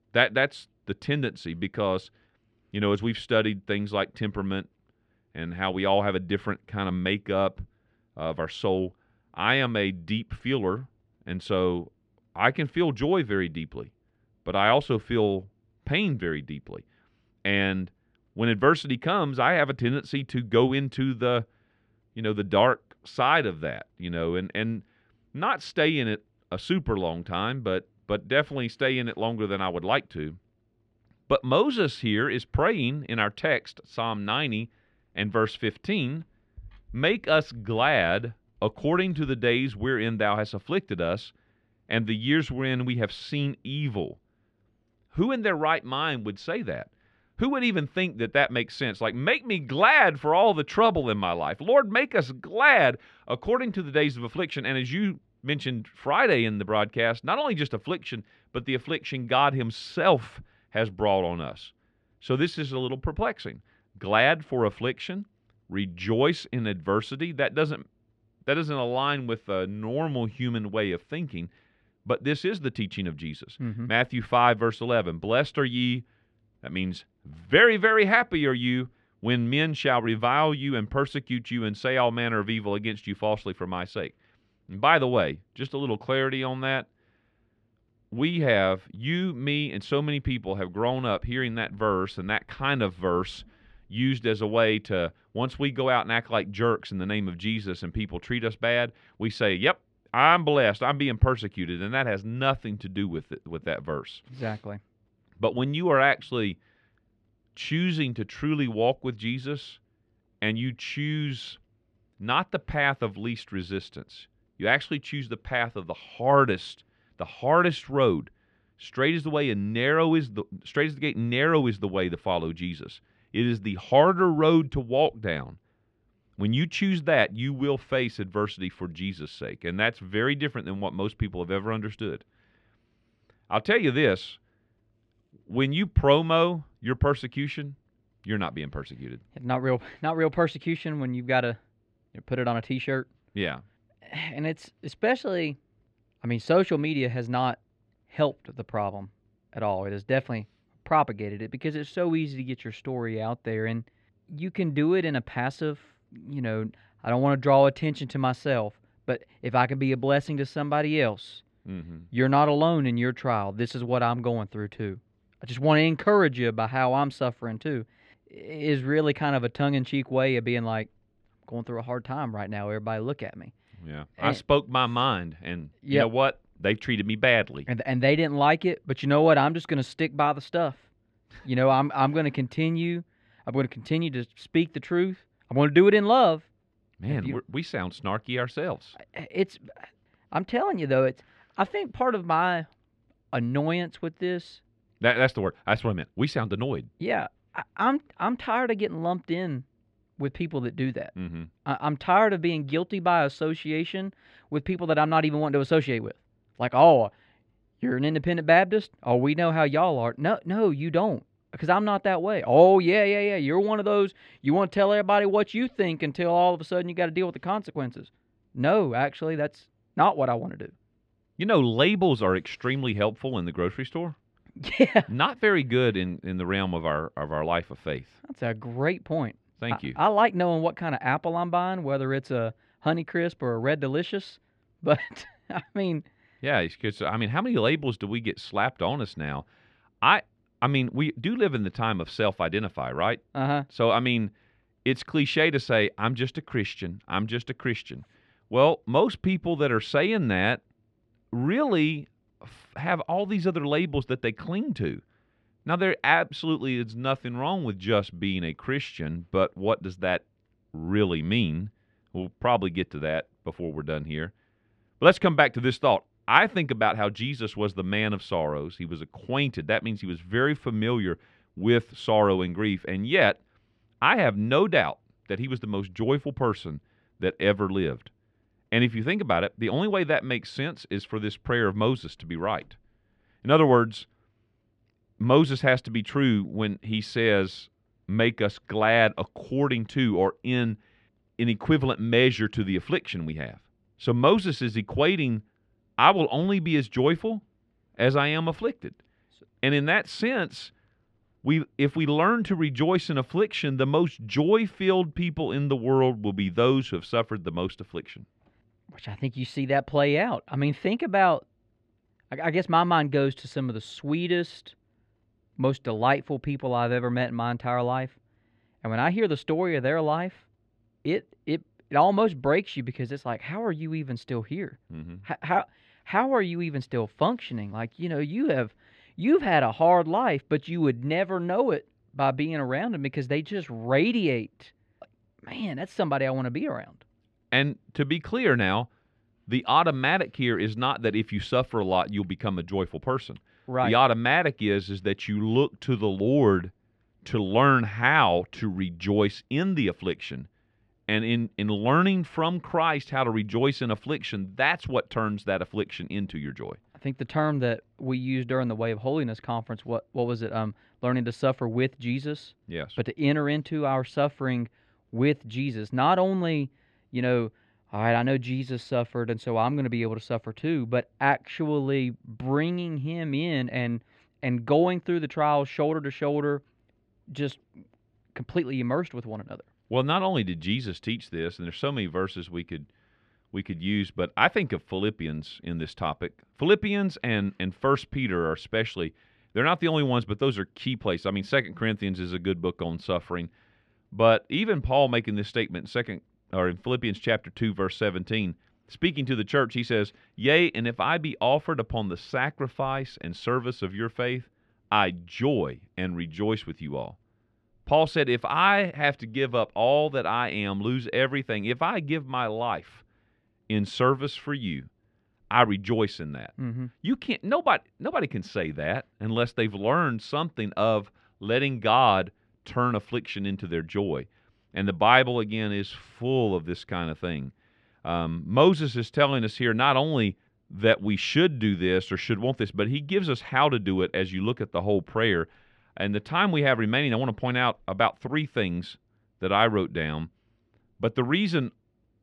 that that's the tendency because. You know as we've studied things like temperament and how we all have a different kind of makeup of our soul I am a deep feeler and so I can feel joy very deeply but I also feel pain very deeply and when adversity comes I have a tendency to go into the you know the dark side of that you know and and not stay in it a super long time but but definitely stay in it longer than I would like to but moses here is praying in our text psalm 90 and verse 15 make us glad according to the days wherein thou hast afflicted us and the years wherein we have seen evil. who in their right mind would say that who would even think that that makes sense like make me glad for all the trouble in my life lord make us glad according to the days of affliction and as you mentioned friday in the broadcast not only just affliction but the affliction god himself has brought on us. So this is a little perplexing. Glad for affliction? Rejoice in adversity? That doesn't that doesn't align with a normal human way of thinking, but this is the teaching of Jesus. Mm-hmm. Matthew 5 verse 11. Blessed are ye. That means very very happy are you when men shall revile you and persecute you and say all manner of evil against you falsely for my sake. And by the way, just a little clarity on that we have you me and so many people have grown up hearing that verse and that kind of verse used as a way to once we go out and act like jerks in the name of Jesus and people treat us bad we say yep i'm blessed i'm being persecuted and that has nothing to do with it, with that verse exactly but when you are actually choosing to truly walk with Jesus and you choose not the path of least resistance you actually choose the path of the hardest the hardest road straight is the way and narrow is the straight is the gate narrow is the way to follow Jesus it is the harder road to walk down when you choose that you will face adversity for Jesus' sake and that's very different than what most people have ever understood I'll tell you this when you promo your persecution you're not being persecuted not real not real persecution when you've gotta put it on a t-shirt yeah and it's especially i mean social media has not helped the problem at all it has definitely propagated it because it's so easy to get your story out there and you can do it in a passive you know i don't want to draw attention to myself but if i can be a blessing to somebody else mm-hmm. you're not alone in your trial this is what i'm going through too i just want to encourage you by how i'm suffering too it is really kind of a tongue-in-cheek way of being like I'm going through a hard time right now everybody look at me Yeah, I spoke my mind, and you know what? They've treated me badly, and and they didn't like it. But you know what? I'm just going to stick by the stuff. You know, I'm I'm going to continue. I'm going to continue to speak the truth. I'm going to do it in love. Man, we sound snarky ourselves. It's, I'm telling you though. It's. I think part of my annoyance with this. That's the word. That's what I meant. We sound annoyed. Yeah, I'm I'm tired of getting lumped in. With people that do that, mm-hmm. I'm tired of being guilty by association with people that I'm not even wanting to associate with. Like, oh, you're an independent Baptist? Oh, we know how y'all are. No, no, you don't, because I'm not that way. Oh, yeah, yeah, yeah. You're one of those. You want to tell everybody what you think until all of a sudden you got to deal with the consequences. No, actually, that's not what I want to do. You know, labels are extremely helpful in the grocery store. Yeah, not very good in in the realm of our of our life of faith. That's a great point. Thank you I, I like knowing what kind of apple I'm buying, whether it's a honey crisp or a red delicious but I mean yeah he's good so, I mean how many labels do we get slapped on us now? I I mean we do live in the time of self-identify, right? Uh-huh So I mean it's cliche to say I'm just a Christian, I'm just a Christian. Well, most people that are saying that really f- have all these other labels that they cling to. Now there absolutely is nothing wrong with just being a Christian, but what does that really mean? We'll probably get to that before we're done here. But let's come back to this thought. I think about how Jesus was the man of sorrows. He was acquainted. That means he was very familiar with sorrow and grief. and yet, I have no doubt that he was the most joyful person that ever lived. And if you think about it, the only way that makes sense is for this prayer of Moses to be right. In other words, Moses has to be true when he says, "Make us glad according to, or in, an equivalent measure to the affliction we have." So Moses is equating, "I will only be as joyful as I am afflicted," so, and in that sense, we, if we learn to rejoice in affliction, the most joy filled people in the world will be those who have suffered the most affliction. Which I think you see that play out. I mean, think about—I guess my mind goes to some of the sweetest most delightful people I've ever met in my entire life and when I hear the story of their life it it, it almost breaks you because it's like how are you even still here? Mm-hmm. How, how, how are you even still functioning like you know you have you've had a hard life but you would never know it by being around them because they just radiate man, that's somebody I want to be around And to be clear now the automatic here is not that if you suffer a lot you'll become a joyful person. Right. The automatic is is that you look to the Lord to learn how to rejoice in the affliction and in, in learning from Christ how to rejoice in affliction that's what turns that affliction into your joy. I think the term that we used during the Way of Holiness conference what what was it um learning to suffer with Jesus? Yes. But to enter into our suffering with Jesus, not only, you know, all right, I know Jesus suffered, and so I'm going to be able to suffer too. But actually bringing him in and and going through the trials shoulder to shoulder, just completely immersed with one another. Well, not only did Jesus teach this, and there's so many verses we could we could use, but I think of Philippians in this topic. Philippians and and First Peter are especially. They're not the only ones, but those are key places. I mean, Second Corinthians is a good book on suffering, but even Paul making this statement, in Second. 2- or in Philippians chapter 2 verse 17 speaking to the church he says yea and if i be offered upon the sacrifice and service of your faith i joy and rejoice with you all paul said if i have to give up all that i am lose everything if i give my life in service for you i rejoice in that mm-hmm. you can nobody nobody can say that unless they've learned something of letting god turn affliction into their joy and the Bible again is full of this kind of thing. Um, Moses is telling us here not only that we should do this or should want this, but he gives us how to do it. As you look at the whole prayer, and the time we have remaining, I want to point out about three things that I wrote down. But the reason